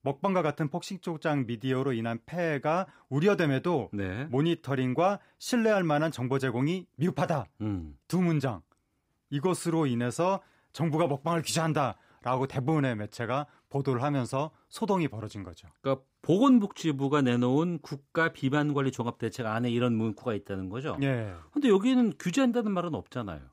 먹방과 같은 폭식조장 미디어로 인한 폐해가 우려됨에도 네. 모니터링과 신뢰할 만한 정보 제공이 미흡하다. 음. 두 문장. 이것으로 인해서 정부가 먹방을 귀제한다 라고 대부분의 매체가 보도를 하면서 소동이 벌어진 거죠. 그러니까 보건복지부가 내놓은 국가 비만관리종합대책 안에 이런 문구가 있다는 거죠. 예. 근데 여기는 규제한다는 말은 없잖아요.